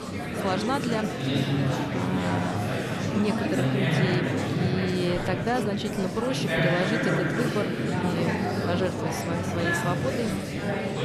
сложна для а, некоторых людей. И тогда значительно проще переложить этот выбор и пожертвовать своей свободой